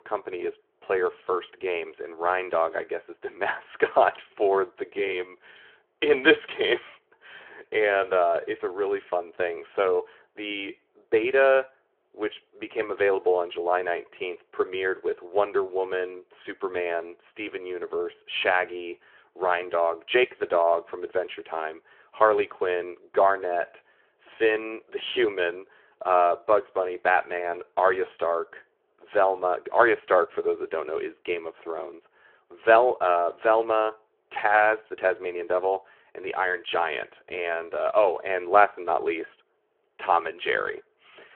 company is Player First Games, and Rhindog, I guess, is the mascot for the game. In this game, and uh, it's a really fun thing. So the beta, which became available on July 19th, premiered with Wonder Woman, Superman, Steven Universe, Shaggy, Rhindog, Jake the Dog from Adventure Time, Harley Quinn, Garnett. Finn the Human, uh, Bugs Bunny, Batman, Arya Stark, Velma, Arya Stark. For those that don't know, is Game of Thrones. Vel uh, Velma, Taz the Tasmanian Devil, and the Iron Giant, and uh, oh, and last and not least, Tom and Jerry,